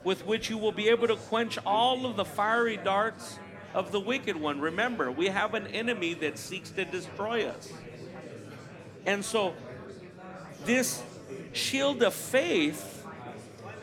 with which you will be able to quench all of the fiery darts of the wicked one. Remember, we have an enemy that seeks to destroy us. And so, this. Shield of faith